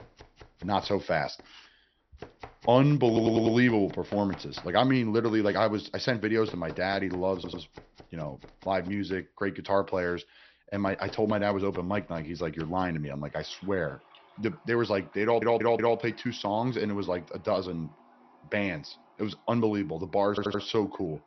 not so fast unbelievable performances like i mean literally like i was i sent videos to my dad he loves you know Live music, great guitar players, and my I told my dad was open mic night. He's like, "You're lying to me." I'm like, "I swear." The, there was like they'd all play two songs, and it was like a dozen bands. It was unbelievable. The bar is so cool.